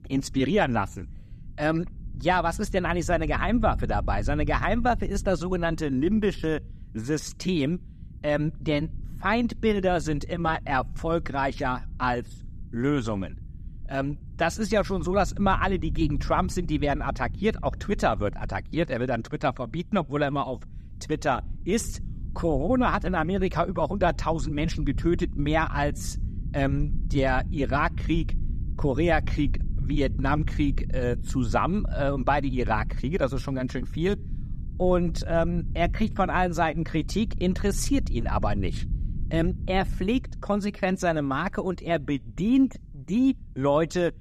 inspirieren lassen. Ähm, ja, was ist denn eigentlich seine Geheimwaffe dabei? Seine Geheimwaffe ist das sogenannte limbische. System, ähm, denn Feindbilder sind immer erfolgreicher als Lösungen. Ähm, das ist ja schon so, dass immer alle, die gegen Trump sind, die werden attackiert. Auch Twitter wird attackiert. Er will dann Twitter verbieten, obwohl er immer auf Twitter ist. Corona hat in Amerika über 100.000 Menschen getötet, mehr als ähm, der Irakkrieg, Koreakrieg, Vietnamkrieg äh, zusammen, äh, beide Irakkriege, das ist schon ganz schön viel und ähm, er kriegt von allen seiten kritik interessiert ihn aber nicht. Ähm, er pflegt konsequent seine marke und er bedient die leute